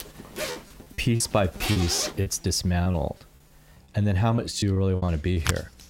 piece by piece, it's dismantled. And then how much do you really want to be here?